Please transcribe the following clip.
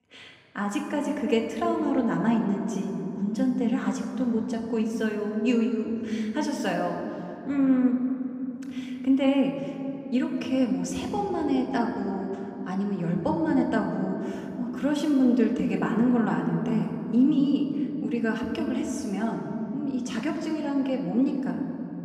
아직까지 그게 트라우마로 남아 있는지 운전대를 아직도 못 잡고 있어요 유유 하셨어요 음 근데 이렇게 뭐세 번만에 따고 아니면 열번만 했다고 뭐 그러신 분들 되게 많은 걸로 아는데 이미 우리가 합격을 했으면 이 자격증이란 게 뭡니까?